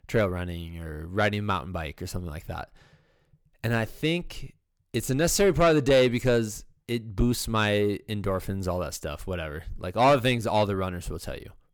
trail running, or riding a mountain bike or something like that. And I think it's a necessary part of the day because it boosts my endorphins, all that stuff, whatever. Like all the things all the runners will tell you.